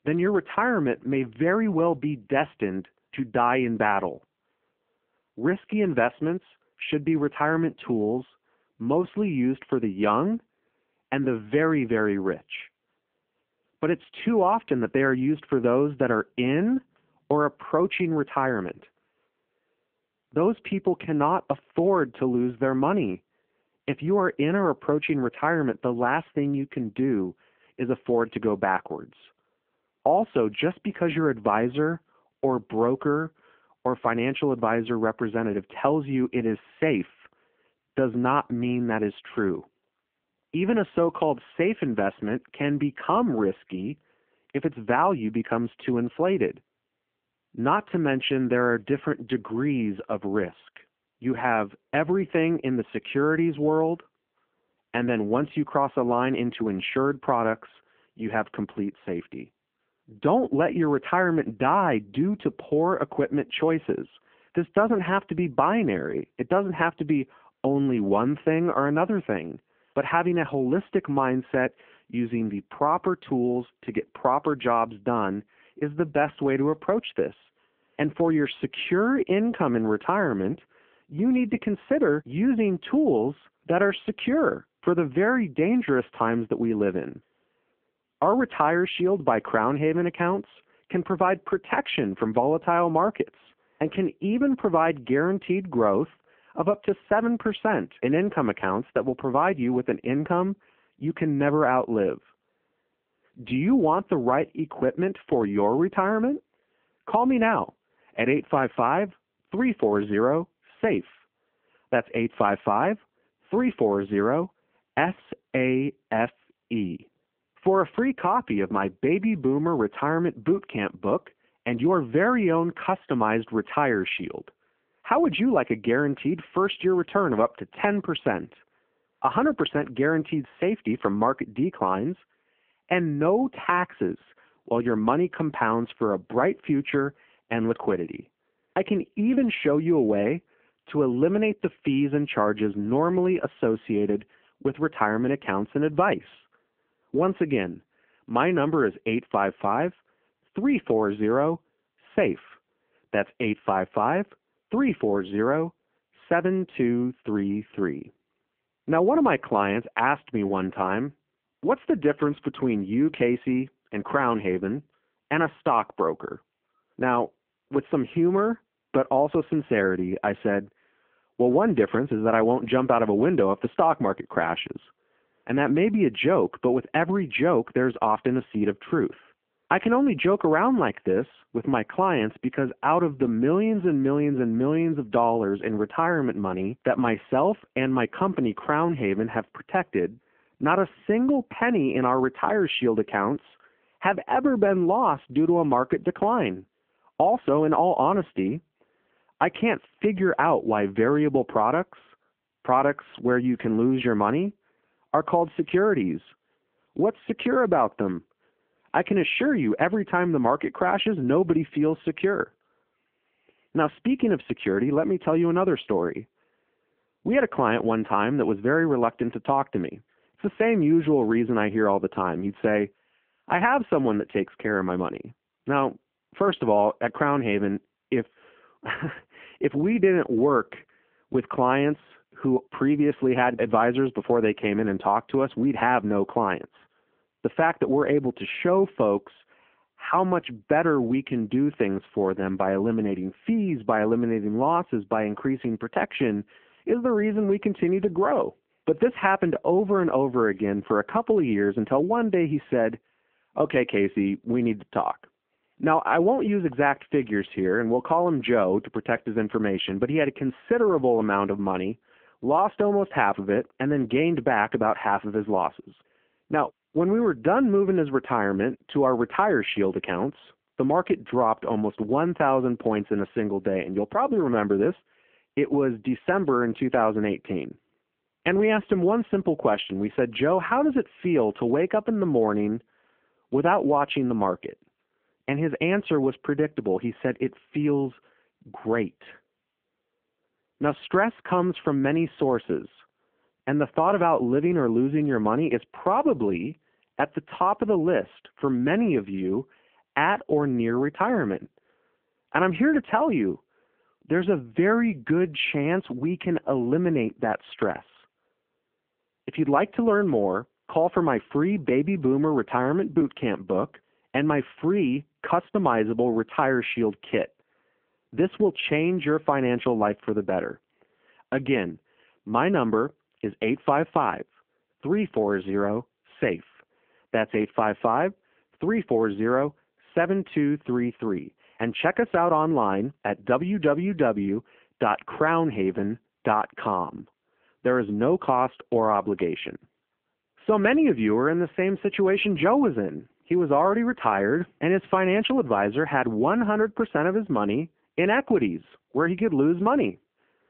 then your retirement may very well be destined to die in battle. Risky investments should be retirement tools mostly used for the young and the very, very rich. But it's too often that they are used for those that are in or approaching retirement. Those people cannot afford to lose their money. If you are in or approaching retirement, the last thing you can do is afford to go backwards. Also, just because your advisor or broker or financial advisor representative tells you it is safe does not mean that is true. Even a so called safe investment can become risky if its value becomes too inflated. Not to mention, there are different degrees of risk. You have everything in the securities world, and then once you cross a line into insured products, you have complete safety. Don't let your retirement die due to poor equipment choices. This doesn't have to be binary, it doesn't have to be only one thing or another thing. But having a holistic mindset using the proper tools to get proper jobs done is the best way to approach this. And for your secure income in retirement, you need to consider using tools that are secure for the very dangerous times that we live in. Our Retire Shield by Crown Haven accounts can provide protection from volatile markets and can even provide guaranteed growth of up to 7% in income accounts that will provide you with an income you can never outlive. Do you want the right equipment for your retirement? Call me now at 855-340-SAFE. That's 855-340-S A F E. For a free copy of my Baby Boomer Retirement Bootcamp book and your very own customized Retire Shield how would you like a guaranteed first-year return of up to 10%? 100% guaranteed safety from market declines and no taxes while your money compounds for a bright future and liquidity. I can even show you a way to eliminate the fees and charges normally associated with retirement accounts and advice. Once again, my number is 855-340-SAFE. That's 855 855- Three four zero seven two three three. Now, one of my clients asked me one time, "What's the difference between you, Casey, and Crown Haven, and a stockbroker?" Now, with some humor but also sincerity, I said, "Well, one difference is that I won't jump out of a window if the stock market crashes. And that may be a joke, but with every joke, there's often a seed of truth." I can only joke around like this with my clients because out of the millions and millions and millions of dollars in retirement money that myself and my company Crownhaven have protected, not a single penny in our Retire Shield accounts have ever been lost due to a market decline. Also, in all honesty, I can't figure out why variable products, products where you can lose your money, are called securities. What's secure about them? I can assure you every time the market crashes nobody feels secure. Now speaking of security, let me tell you another story. We had a client one time that was very reluctant to talk to me. It's the same usual reason I hear all the time. He'd say, "I have someone that takes care of my money." Now, first of all, at Crown Haven, if if we didn't work with clients who previously had advisors before they came in and talked to us, we'd have no clients the fact that we're able to show folks how much better we can do things for them by eliminating fees, by eliminating losses, by increasing protection is the reason we continue to grow. But this happened over and over again for a couple of years until one day he said, "Okay, Casey, we need to talk." Now, I won't use exact figures here and we'll call him Joe to protect his information, but he had a considerable amount of money, lost almost half of it and then gained back about half of his losses. Now, when we were done moving his retirement to our Retire Shield accounts, the market dropped almost 1,000 points in a single day. And you'll probably remember this. It was December in 2018. And we asked him one simple question. We said, Joe, how does it feel to wake up in the morning without watching the market? And his answer was predictable. He said, It feels great. Now, stress comes from many sources, and the thought of living or losing your money is probably. At the top of the list for many of you at or near retirement. And I'm here to tell you, there's a very good chance we can eliminate that stress. If you'd like to learn more, call for my free Baby Boomer Retirement Bootcamp book and my free customizable Retire Shield kit. This will change your financial life for the better. Again, my number is 855 340 SAFE. That's 855 340 7233. And check us out online at www.crownhaven.com. There is no cost or obligation. So many of you are in the same situation Joe was in. He was already retired, and his financial advisor had 100% of his money in equities where he could lose money.